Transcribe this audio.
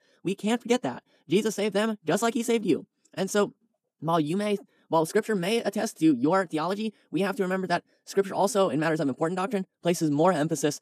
We can't forget that. Jesus saved them just like He saved you. And so, while you may, while scripture may attest to your theology, we have to remember that scripture also, in matters of important doctrine, places more emphasis